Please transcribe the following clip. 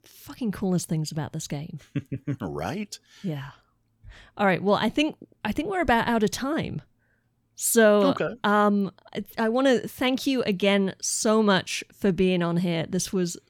fucking coolest things about this game. right? Yeah. All right. Well, I think I think we're about out of time. So, okay. um, I, th- I want to thank you again so much for being on here. This was